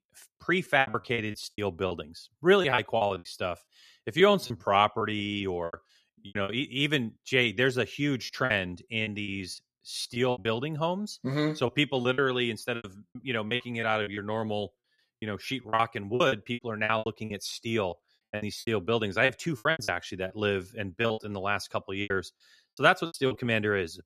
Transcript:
prefabricated steel buildings. Really high quality stuff. If you own some property or, you know, e- even Jay, there's a huge trend in these steel building homes. Mm-hmm. So people literally instead of, you know, making it out of your normal, you know, sheet rock and wood, people are now looking at steel and these steel buildings. I have two friends actually that live and built in the last couple of years. So that's what Steel Commander is, a